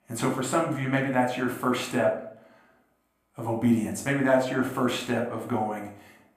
And so, for some of you, maybe that's your first step of obedience. Maybe that's your first step of going